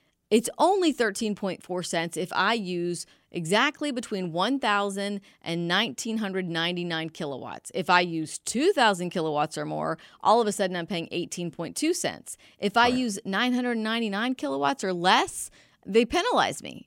it's only 13.4 cents if I use exactly between 1,000 and 1,999 kilowatts. If I use 2,000 kilowatts or more, all of a sudden I'm paying 18.2 cents. If I right. use 999 kilowatts or less, they penalize me.